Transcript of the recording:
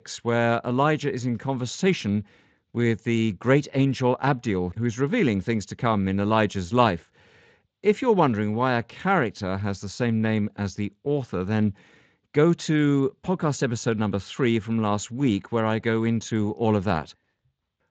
where Elijah is in conversation with the great angel Abdiel, who is revealing things to come in Elijah's life. If you're wondering why a character has the same name as the author, then go to podcast episode number three from last week, where I go into all of that.